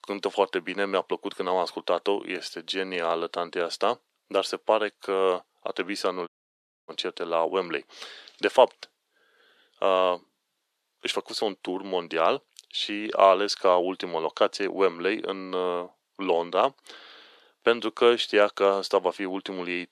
Cântă foarte bine, mi-a plăcut când am ascultat-o, este genială tantea asta, dar se pare că a trebuit să anuleze concerte la Wembley. De fapt, uh, își făcut un tur mondial și a ales ca ultimă locație Wembley în uh, Londra pentru că știa că asta va fi ultimul ei